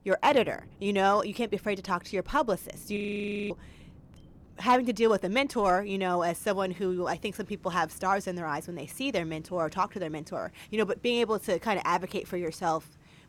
your editor you know you can't be afraid to talk to your publicist you having to deal with a mentor you know as someone who i think some people have stars in their eyes when they see their mentor or talk to their mentor you know but being able to kind of advocate for yourself